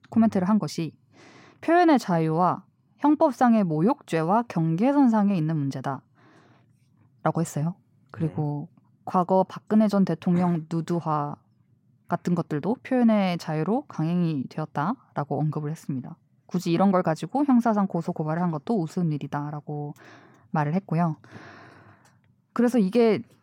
코멘트를 한 것이 표현의 자유와 형법상의 모욕죄와 경계선상에 있는 문제다라고 했어요. 그리고 그래. 과거 박근혜 전 대통령 누드화 같은 것들도 표현의 자유로 강행이 되었다라고 언급을 했습니다. 굳이 이런 걸 가지고 형사상 고소 고발을 한 것도 우스운 일이다라고 말을 했고요. 그래서 이게